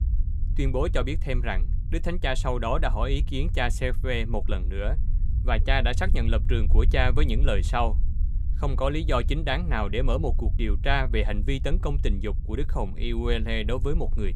Tuyên bố cho biết thêm rằng, Đức Thánh Cha sau đó đã hỏi ý kiến cha Seve một lần nữa, và cha đã xác nhận lập trường của cha với những lời sau không có lý do chính đáng nào để mở một cuộc điều tra về hành vi tấn công tình dục của Đức Hồng Iwele đối với một người